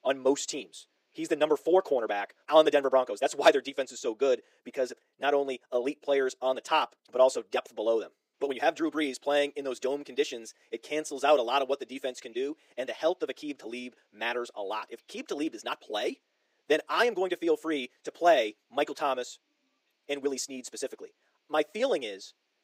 on most teams. he's the number four cornerback on the denver broncos. that's why their defense is so good, because of not only elite players on the top, but also depth below them. But when you have Drew Brees playing in those dome conditions, it cancels out a lot of what the defense can do. And the health of Akib Tlaib matters a lot. If Akeem Tlaib does not play, then I am going to feel free to play Michael Thomas and Willie Sneed specifically. My feeling is